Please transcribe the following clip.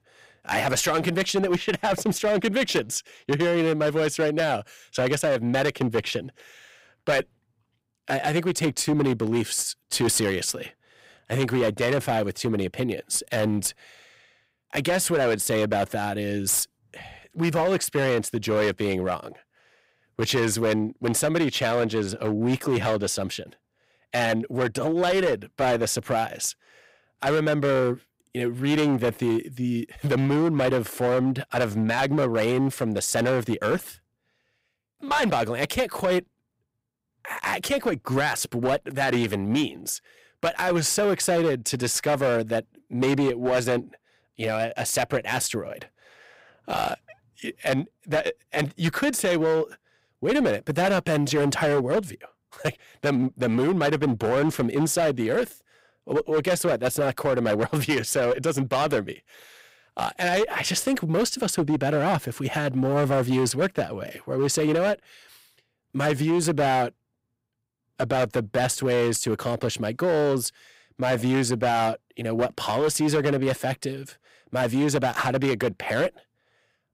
i have a strong conviction that we should have some strong convictions you're hearing it in my voice right now so i guess i have meta conviction but I, I think we take too many beliefs too seriously i think we identify with too many opinions and i guess what i would say about that is we've all experienced the joy of being wrong which is when when somebody challenges a weakly held assumption and we're delighted by the surprise, I remember you know reading that the the, the moon might have formed out of magma rain from the center of the earth mind boggling I can't quite I can't quite grasp what that even means, but I was so excited to discover that maybe it wasn't you know a, a separate asteroid uh, and that and you could say well wait a minute but that upends your entire worldview like the, the moon might have been born from inside the earth well, well guess what that's not core to my worldview so it doesn't bother me uh, and I, I just think most of us would be better off if we had more of our views work that way where we say you know what my views about about the best ways to accomplish my goals my views about you know what policies are going to be effective my views about how to be a good parent